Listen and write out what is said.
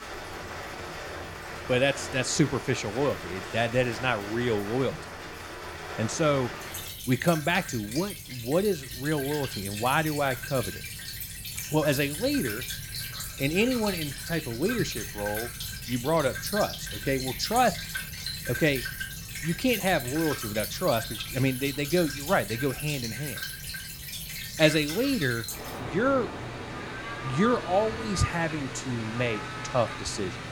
But that's that's superficial loyalty. That that is not real loyalty and so we come back to what, what is real loyalty and why do i covet it well as a leader and anyone in type of leadership role you brought up trust okay well trust okay you can't have loyalty without trust but you, i mean they, they go you're right they go hand in hand as a leader you're you're always having to make tough